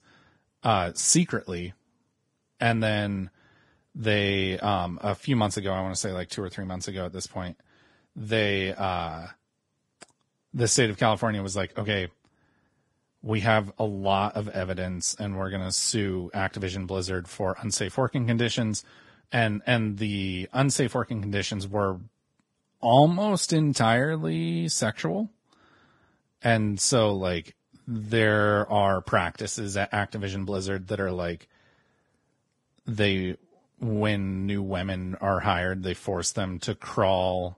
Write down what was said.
uh, secretly, and then they um, a few months ago, I want to say like two or three months ago at this point, they uh, the state of California was like, okay, we have a lot of evidence, and we're gonna sue Activision Blizzard for unsafe working conditions, and and the unsafe working conditions were almost entirely sexual and so like there are practices at activision blizzard that are like they when new women are hired they force them to crawl